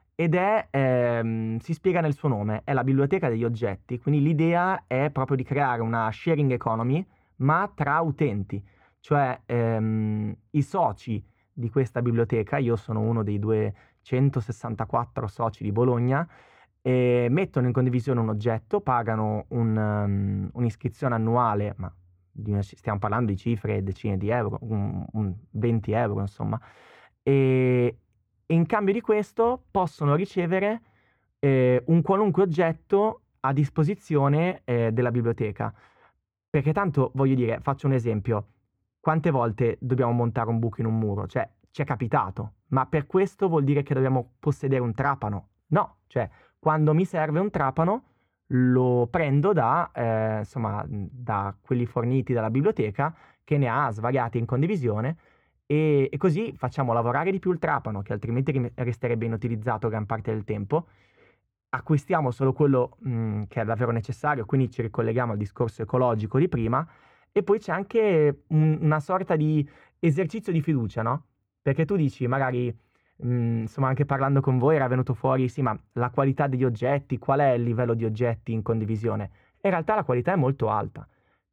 ed è, ehm, si spiega nel suo nome, è la biblioteca degli oggetti, quindi l'idea è proprio di creare una sharing economy, ma tra utenti, cioè ehm, i soci di questa biblioteca, io sono uno dei 264 soci di Bologna, e mettono in condivisione un oggetto Pagano un, um, un'iscrizione annuale Ma stiamo parlando di cifre Decine di euro un, un 20 euro insomma E in cambio di questo Possono ricevere eh, Un qualunque oggetto A disposizione eh, della biblioteca Perché tanto voglio dire Faccio un esempio Quante volte dobbiamo montare un buco in un muro Cioè ci è capitato Ma per questo vuol dire che dobbiamo possedere un trapano No, cioè quando mi serve un trapano, lo prendo da, eh, insomma, da quelli forniti dalla biblioteca che ne ha svariati in condivisione, e, e così facciamo lavorare di più il trapano, che altrimenti resterebbe inutilizzato gran parte del tempo. Acquistiamo solo quello mh, che è davvero necessario, quindi ci ricolleghiamo al discorso ecologico di prima e poi c'è anche un, una sorta di esercizio di fiducia, no? Perché tu dici magari. Mm, insomma, anche parlando con voi era venuto fuori, sì, ma la qualità degli oggetti, qual è il livello di oggetti in condivisione? In realtà la qualità è molto alta